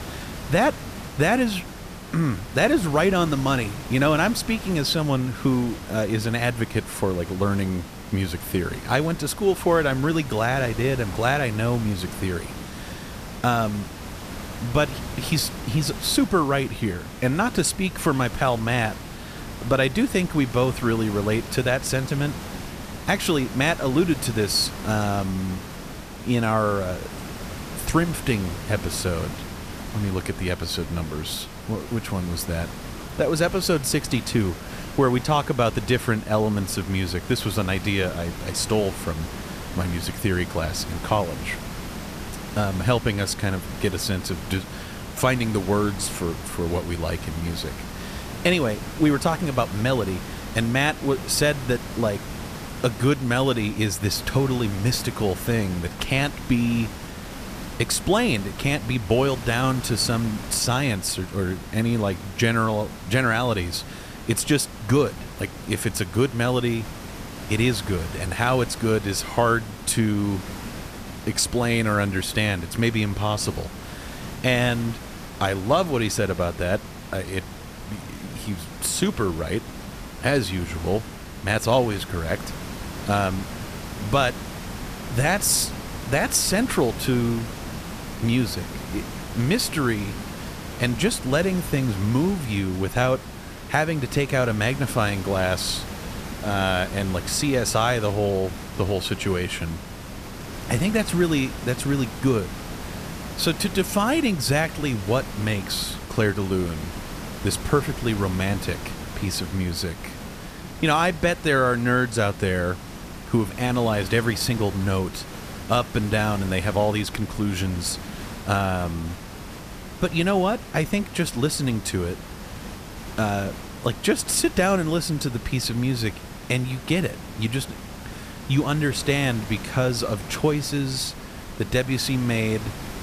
That that is that is right on the money, you know, and I'm speaking as someone who uh, is an advocate for like learning music theory. I went to school for it. I'm really glad I did. I'm glad I know music theory. Um but he's he's super right here, and not to speak for my pal Matt, but I do think we both really relate to that sentiment. Actually, Matt alluded to this um, in our uh, Thrifting episode. Let me look at the episode numbers. What, which one was that? That was episode sixty-two, where we talk about the different elements of music. This was an idea I, I stole from my music theory class in college. Um, helping us kind of get a sense of finding the words for, for what we like in music anyway we were talking about melody and matt w- said that like a good melody is this totally mystical thing that can't be explained it can't be boiled down to some science or, or any like general generalities it's just good like if it's a good melody it is good and how it's good is hard to Explain or understand—it's maybe impossible. And I love what he said about that. Uh, It—he's super right, as usual. Matt's always correct. Um, but that's that's central to music, it, mystery, and just letting things move you without having to take out a magnifying glass uh, and like CSI the whole the whole situation. I think that's really that's really good. So to define exactly what makes Claire de Lune this perfectly romantic piece of music, you know, I bet there are nerds out there who have analyzed every single note up and down, and they have all these conclusions. Um, but you know what? I think just listening to it, uh, like just sit down and listen to the piece of music, and you get it. You just. You understand because of choices that Debussy made,